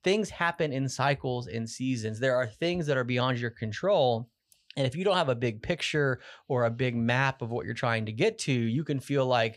things happen in cycles and seasons. there are things that are beyond your control. And if you don't have a big picture or a big map of what you're trying to get to, you can feel